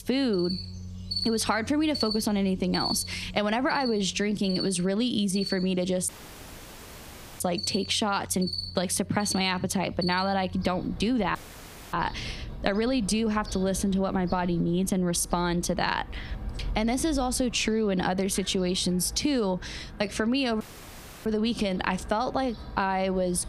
food, it was hard for me to focus on anything else. And whenever I was drinking, it was really easy for me to just like take shots and like, suppress my appetite. But now that I don't do that, I really do have to listen to what my body needs and respond to that. And this is also true in other situations too. Like, for me, over the weekend, I felt like I was